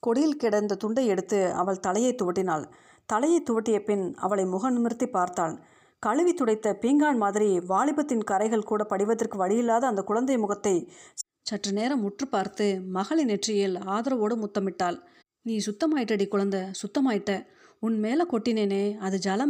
கொடியில் கிடந்த துண்டை எடுத்து அவள் தலையை துவட்டினாள் தலையை துவட்டிய பின் அவளை முகம் பார்த்தாள் கழுவி துடைத்த பீங்கான் மாதிரி வாலிபத்தின் கரைகள் கூட படிவதற்கு வழியில்லாத அந்த குழந்தை முகத்தை சற்று நேரம் முற்று பார்த்து மகளின் நெற்றியில் ஆதரவோடு முத்தமிட்டாள் நீ சுத்தமாயிட்டடி குழந்தை சுத்தமாயிட்ட உன் மேலே கொட்டினேனே அது